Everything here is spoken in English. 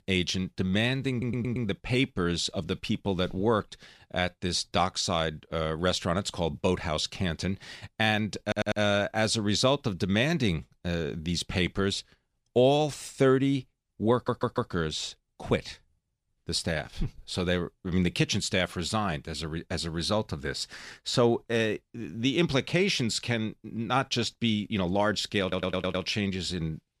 agent demanding the papers of the people that worked at this dockside uh, restaurant. It's called Boathouse Canton. And uh, as a result of demanding uh, these papers, all 30 workers quit the staff so they were I mean the kitchen staff resigned as a re, as a result of this so uh, the implications can not just be you know large- scale changes in